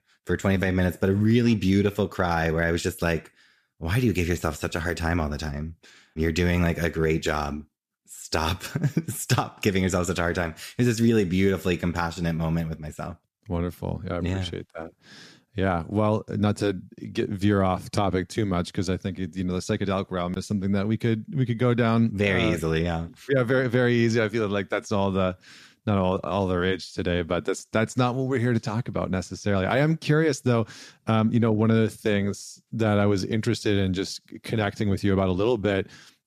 For twenty five minutes, but a really beautiful cry where I was just like, "Why do you give yourself such a hard time all the time? You're doing like a great job. Stop, stop giving yourself such a hard time." It was this really beautifully compassionate moment with myself. Wonderful. Yeah, I appreciate yeah. that. Yeah. Well, not to get veer off topic too much because I think it, you know the psychedelic realm is something that we could we could go down very uh, easily. Yeah. Yeah. Very very easy. I feel like that's all the. Not all, all their age today, but that's that's not what we're here to talk about necessarily. I am curious, though. Um, you know, one of the things that I was interested in just connecting with you about a little bit.